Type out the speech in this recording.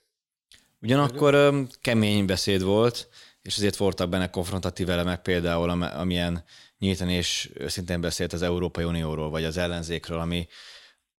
Ugyanakkor kemény beszéd volt, és azért voltak benne konfrontatív elemek például, amilyen nyíltan és őszintén beszélt az Európai Unióról, vagy az ellenzékről, ami